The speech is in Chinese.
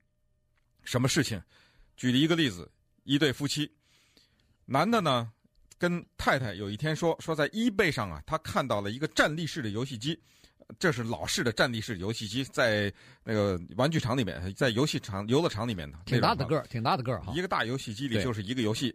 、什么事情。举一个例子，一对夫妻，男的呢。跟太太有一天说说在衣背上啊，他看到了一个站立式的游戏机，这是老式的站立式游戏机，在那个玩具厂里面，在游戏厂游乐场里面的，挺大的个儿，挺大的个儿哈，一个大游戏机里就是一个游戏